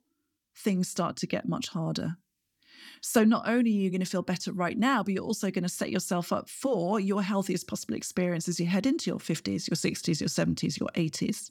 things start to get much harder. So not only are you going to feel better right now, but you're also going to set yourself up for your healthiest possible experience as you head into your 50s, your 60s, your 70s, your 80s.